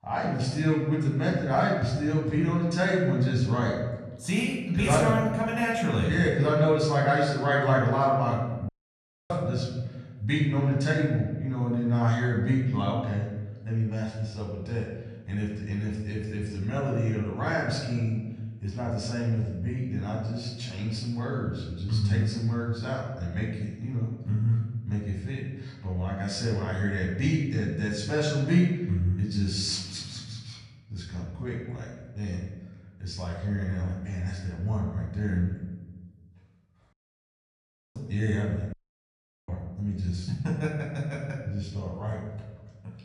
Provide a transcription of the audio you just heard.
I even still with the method I even still beat on the table and just write. See? The beat's I, coming, coming naturally. Yeah, cuz I noticed like I used to write like a lot of my stuff this Beating on the table, you know, and then I hear a beat like okay, let me match this up with that. And if the and if if, if the melody of the rhyme scheme is not the same as the beat, then I just change some words and just mm-hmm. take some words out and make it, you know, mm-hmm. make it fit. But when, like I said, when I hear that beat, that that special beat, mm-hmm. it just just come quick. Like man, it's like hearing it. Like man, that's that one right there. Man. Yeah, I'd be like, hard. Let me just just start